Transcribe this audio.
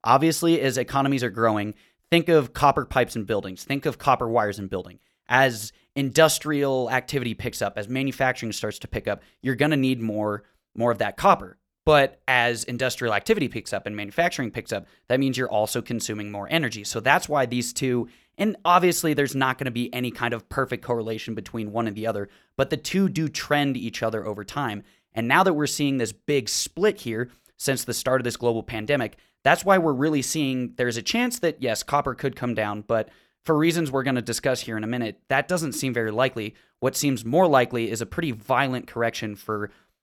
Obviously, as economies are growing, think of copper pipes in buildings, think of copper wires in building. As industrial activity picks up, as manufacturing starts to pick up, you're going to need more more of that copper. But as industrial activity picks up and manufacturing picks up, that means you're also consuming more energy. So that's why these two. And obviously, there's not gonna be any kind of perfect correlation between one and the other, but the two do trend each other over time. And now that we're seeing this big split here since the start of this global pandemic, that's why we're really seeing there's a chance that, yes, copper could come down, but for reasons we're gonna discuss here in a minute, that doesn't seem very likely. What seems more likely is a pretty violent correction for